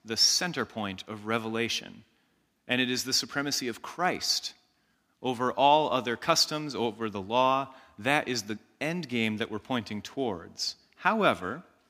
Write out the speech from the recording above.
the center point of revelation. And it is the supremacy of Christ over all other customs, over the law. That is the end game that we're pointing towards. However,